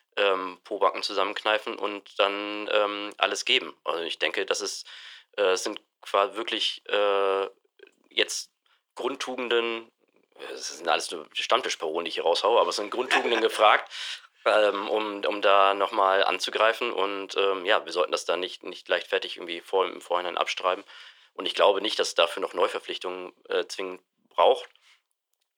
Ähm, Probacken zusammenkneifen und dann ähm, alles geben. Also, ich denke, das ist, äh, das sind quasi wirklich äh, jetzt Grundtugenden, es äh, sind alles nur die ich hier raushaue, aber es sind Grundtugenden gefragt, ähm, um, um da nochmal anzugreifen und ähm, ja, wir sollten das da nicht, nicht leichtfertig irgendwie vor, im Vorhinein abstreiben. Und ich glaube nicht, dass es dafür noch Neuverpflichtungen äh, zwingend braucht.